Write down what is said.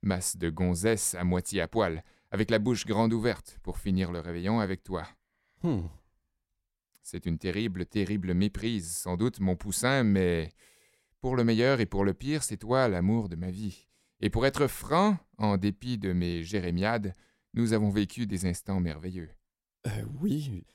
masse de gonzesses à moitié à poil, avec la bouche grande ouverte pour finir le réveillon avec toi. Hmm. C'est une terrible, terrible méprise, sans doute, mon poussin, mais pour le meilleur et pour le pire, c'est toi l'amour de ma vie. Et pour être franc, en dépit de mes Jérémiades, nous avons vécu des instants merveilleux. Euh, oui,